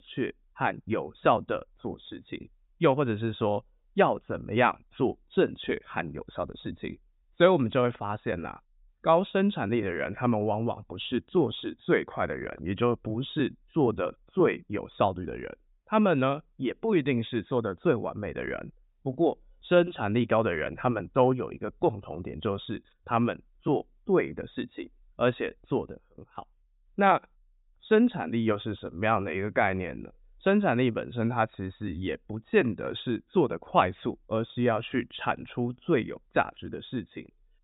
确和有效的做事情，又或者是说要怎么样做正确和有效的事情。所以，我们就会发现呢、啊，高生产力的人，他们往往不是做事最快的人，也就不是做的最有效率的人。他们呢，也不一定是做的最完美的人。不过，生产力高的人，他们都有一个共同点，就是他们做对的事情，而且做的很好。那生产力又是什么样的一个概念呢？生产力本身，它其实也不见得是做的快速，而是要去产出最有价值的事情